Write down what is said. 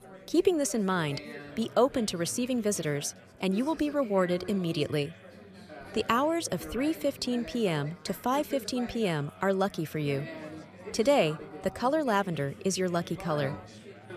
Keeping this in mind, be open to receiving visitors and you will be rewarded immediately. The hours of 3:15 p.m. to 5:15 p.m. are lucky for you. Today, the color lavender is your lucky color.